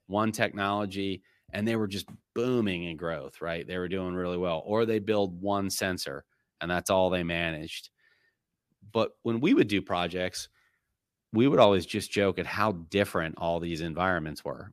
one technology and they were just booming in growth right they were doing really well or they build one sensor and that's all they managed but when we would do projects we would always just joke at how different all these environments were